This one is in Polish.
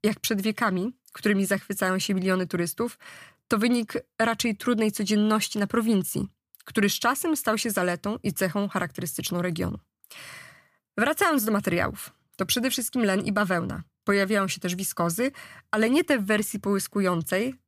jak przed wiekami, którymi zachwycają się miliony turystów, to wynik raczej trudnej codzienności na prowincji, który z czasem stał się zaletą i cechą charakterystyczną regionu. Wracając do materiałów, to przede wszystkim len i bawełna. Pojawiają się też wiskozy, ale nie te w wersji połyskującej,